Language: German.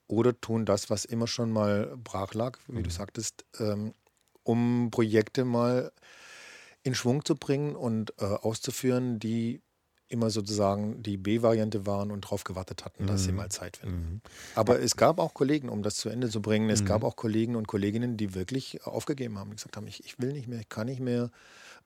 oder tun das, was immer schon mal brach lag, wie mhm. du sagtest, um Projekte mal in Schwung zu bringen und auszuführen, die. Immer sozusagen die B-Variante waren und darauf gewartet hatten, dass mhm. sie mal Zeit finden. Mhm. Aber es gab auch Kollegen, um das zu Ende zu bringen, mhm. es gab auch Kollegen und Kolleginnen, die wirklich aufgegeben haben, gesagt haben: Ich, ich will nicht mehr, ich kann nicht mehr,